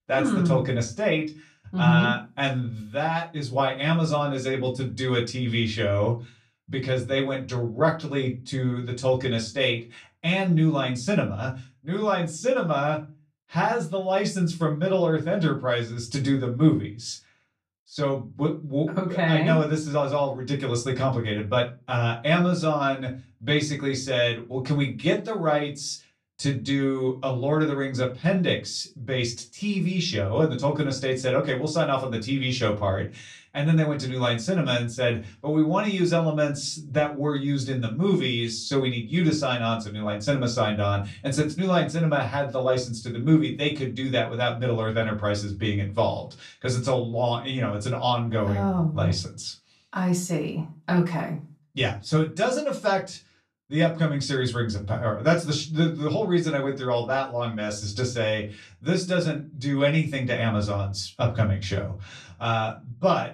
That's hmm. the Tolkien estate, uh, mm-hmm. and that is why Amazon is able to do a TV show. Because they went directly to the Tolkien estate and New Line Cinema. New Line Cinema has the license from Middle Earth Enterprises to do the movies. So w- w- okay. I know this is all ridiculously complicated, but uh, Amazon basically said, well, can we get the rights? to do a lord of the rings appendix based tv show and the tolkien estate said okay we'll sign off on the tv show part and then they went to new line cinema and said but we want to use elements that were used in the movies so we need you to sign on so new line cinema signed on and since new line cinema had the license to the movie they could do that without middle earth enterprises being involved because it's a long you know it's an ongoing oh, license i see okay yeah so it doesn't affect the upcoming series Rings of Power—that's the, sh- the the whole reason I went through all that long mess—is to say this doesn't do anything to Amazon's upcoming show, uh, but